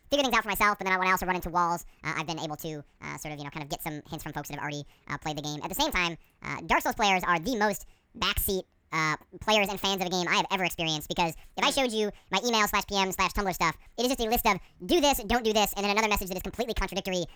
figure things out for myself but then when i want to also run into walls uh, i've been able to uh, sort of you know kind of get some hints from folks that have already uh, played the game at the same time uh, dark souls players are the most backseat uh, players and fans of a game i have ever experienced because if i showed you my email slash pm slash tumblr stuff it is just a list of do this don't do this and then another message that is completely contradictory